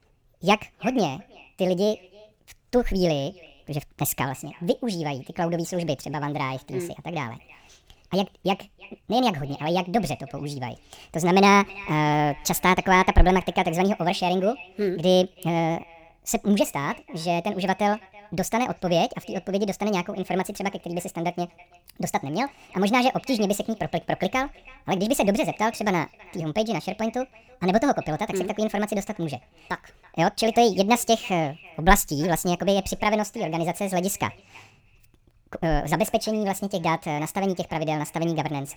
jak hodně ty lidi v tu chvíli, protože dneska vlastně využívají ty cloudové služby, třeba OneDrive, Teamsy mm. a tak dále. A jak, jak nejen jak hodně, ale jak dobře to používají. To znamená, častá taková ta problematika takzvaného oversharingu, hmm. kdy se může stát, že ten uživatel dostane odpověď a v té odpovědi dostane nějakou informaci třeba, ke které by se standardně dostat neměl a možná, že obtížně by se k ní proplik, proklikal, ale když by se dobře zeptal třeba na té homepage na Sharepointu a nebo toho kopilota, tak hmm. se k takový informaci dostat může. Tak. Jo, čili to je jedna z těch oblastí, vlastně jakoby je připravenost té organizace z hlediska zabezpečení vlastně těch dát, nastavení těch pravidel, nastavení governance,